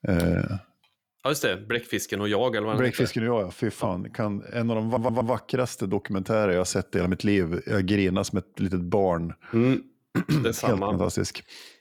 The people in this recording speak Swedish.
Eh, ja, just det. Bläckfisken och jag. Bläckfisken och jag, Fy fan. Kan, en av de vackraste dokumentärer jag har sett i hela mitt liv. Jag grinar som ett litet barn. Mm. Helt fantastisk.